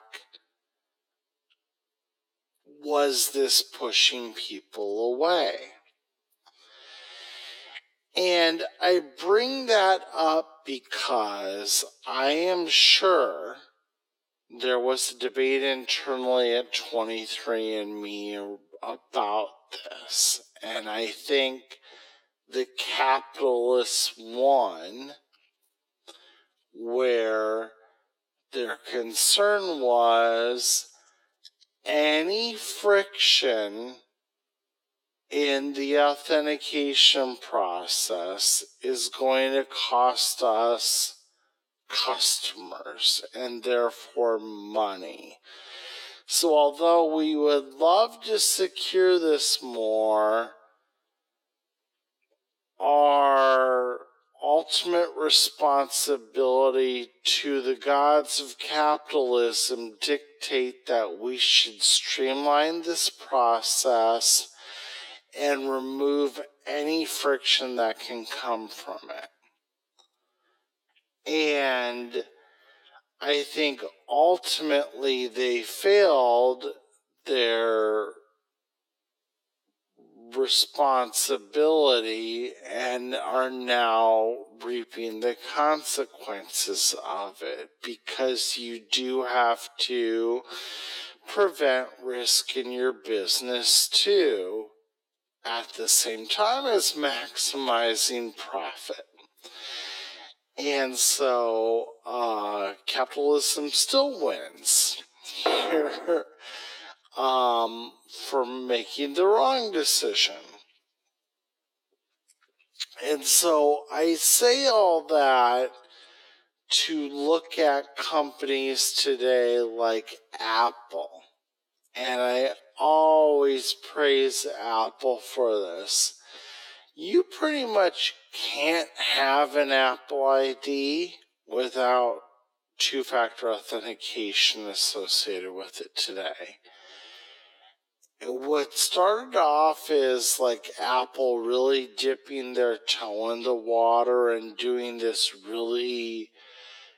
was this pushing people away? And I bring that up because I am sure there was a debate internally at 23andMe about this. And I think the capitalists won, where their concern was any friction in the authentication process is going to cost us customers and therefore money. So, although we would love to secure this more, our ultimate responsibility to the gods of capitalism dictate that we should streamline this process and remove any friction that can come from it. and i think ultimately they failed their responsibility and are now reaping the consequences of it because you do have to prevent risk in your business too at the same time as maximizing profit. and so uh, capitalism still wins here um, for making the wrong decision. And so I say all that to look at companies today like Apple. And I always praise Apple for this. You pretty much can't have an Apple ID without two factor authentication associated with it today. What started off is like Apple really dipping their toe in the water and doing this really